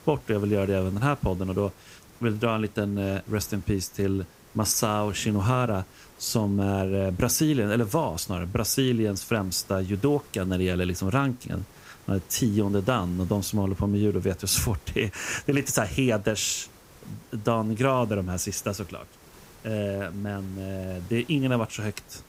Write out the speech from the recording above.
bort och jag vill göra det även den här podden. Och då vill jag dra en liten rest in peace till Masao Shinohara som är, Brasilien eller var snarare, Brasiliens främsta judoka när det gäller liksom rankingen. Han är tionde dan. och de som håller på med judo vet hur svårt det är. Det är lite så här heders... Dan de här sista såklart. Eh, men eh, det, ingen har varit så högt.